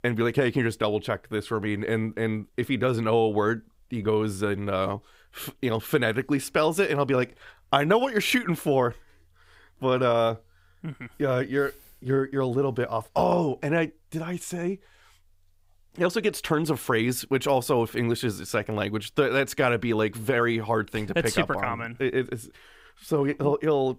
and be like, "Hey, can you just double check this for me." And and if he doesn't know a word, he goes and uh, f- you know phonetically spells it, and I'll be like, "I know what you're shooting for, but uh, yeah, you're you're you're a little bit off." Oh, and I did I say. He also gets turns of phrase, which also, if English is a second language, th- that's got to be like very hard thing to it's pick up. On. It, it's super common. So he'll, he'll